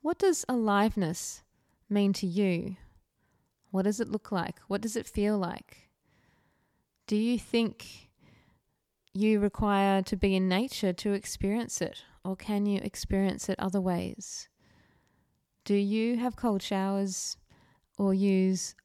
What does aliveness mean to you? What does it look like? What does it feel like? Do you think you require to be in nature to experience it, or can you experience it other ways? Do you have cold showers or use